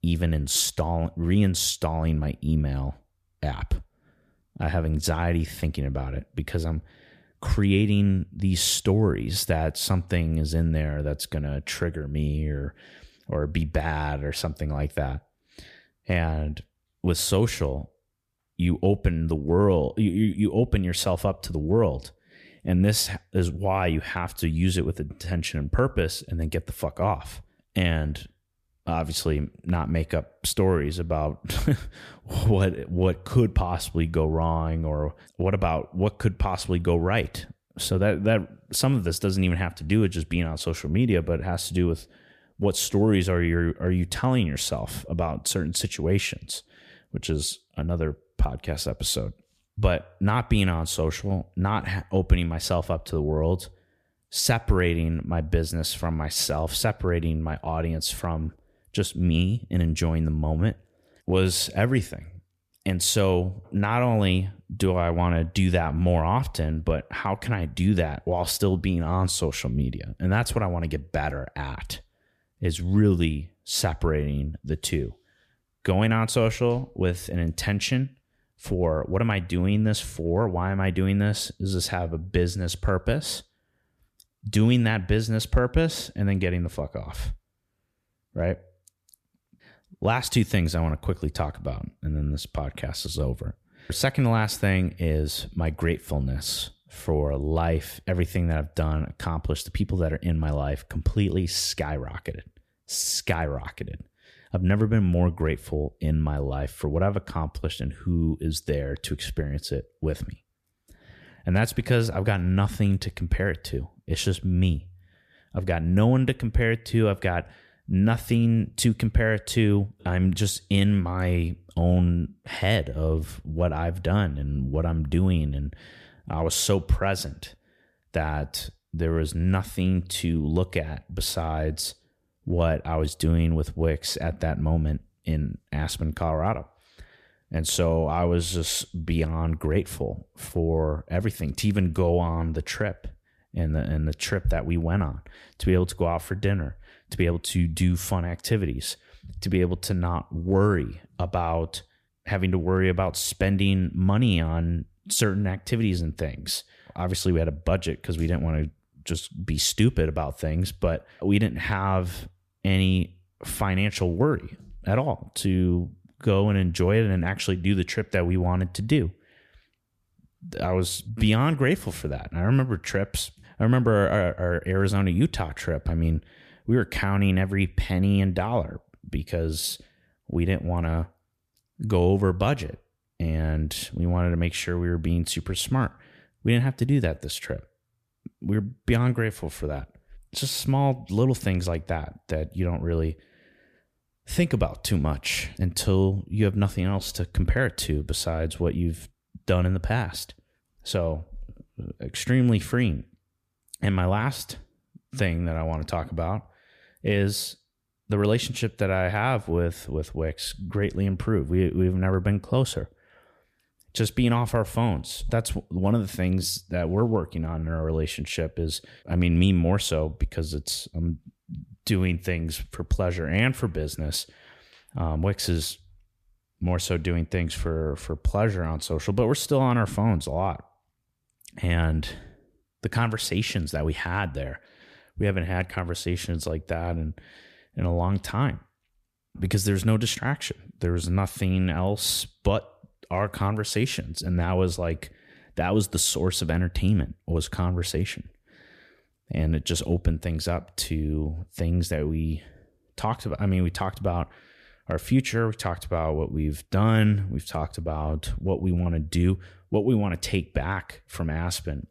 even installing reinstalling my email app. I have anxiety thinking about it because I am creating these stories that something is in there that's gonna trigger me or or be bad or something like that. And with social you open the world you, you, you open yourself up to the world. And this is why you have to use it with intention and purpose and then get the fuck off. And obviously not make up stories about what what could possibly go wrong or what about what could possibly go right. So that, that some of this doesn't even have to do with just being on social media, but it has to do with what stories are you, are you telling yourself about certain situations, which is another Podcast episode. But not being on social, not opening myself up to the world, separating my business from myself, separating my audience from just me and enjoying the moment was everything. And so, not only do I want to do that more often, but how can I do that while still being on social media? And that's what I want to get better at is really separating the two. Going on social with an intention. For what am I doing this for? Why am I doing this? Does this have a business purpose? Doing that business purpose and then getting the fuck off, right? Last two things I want to quickly talk about, and then this podcast is over. The second to last thing is my gratefulness for life, everything that I've done, accomplished, the people that are in my life completely skyrocketed, skyrocketed. I've never been more grateful in my life for what I've accomplished and who is there to experience it with me. And that's because I've got nothing to compare it to. It's just me. I've got no one to compare it to. I've got nothing to compare it to. I'm just in my own head of what I've done and what I'm doing. And I was so present that there was nothing to look at besides what I was doing with Wix at that moment in Aspen, Colorado. And so I was just beyond grateful for everything to even go on the trip and the and the trip that we went on, to be able to go out for dinner, to be able to do fun activities, to be able to not worry about having to worry about spending money on certain activities and things. Obviously we had a budget because we didn't want to just be stupid about things, but we didn't have any financial worry at all to go and enjoy it and actually do the trip that we wanted to do. I was beyond grateful for that. And I remember trips. I remember our, our Arizona, Utah trip. I mean, we were counting every penny and dollar because we didn't want to go over budget and we wanted to make sure we were being super smart. We didn't have to do that this trip. We we're beyond grateful for that. Just small little things like that that you don't really think about too much until you have nothing else to compare it to besides what you've done in the past. So, extremely freeing. And my last thing that I want to talk about is the relationship that I have with, with Wix greatly improved. We, we've never been closer just being off our phones that's one of the things that we're working on in our relationship is i mean me more so because it's i'm doing things for pleasure and for business um, wix is more so doing things for, for pleasure on social but we're still on our phones a lot and the conversations that we had there we haven't had conversations like that in in a long time because there's no distraction there's nothing else but our conversations and that was like that was the source of entertainment was conversation and it just opened things up to things that we talked about I mean we talked about our future we talked about what we've done we've talked about what we want to do what we want to take back from Aspen